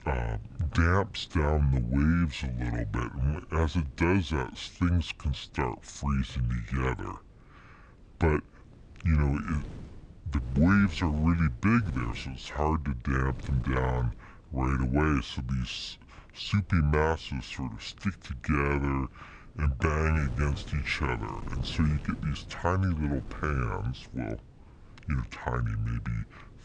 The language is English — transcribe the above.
damps down the waves a little bit, and as it does that, things can start freezing together. But you know it. The waves are really big there, so it's hard to damp them down right away. So these soupy masses sort of stick together and bang against each other, and so you get these tiny little pans. Well, you know, tiny, maybe